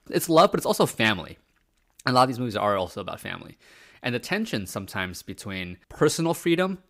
It's love, but it's also family. And a lot of these movies are also about family. And the tension sometimes between personal freedom